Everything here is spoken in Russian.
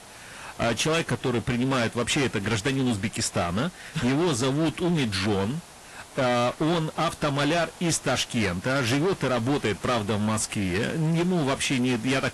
Человек, который принимает вообще это, гражданин Узбекистана. Его зовут Умиджон. Он автомаляр из Ташкента, живет и работает, правда, в Москве. Ему вообще, не, я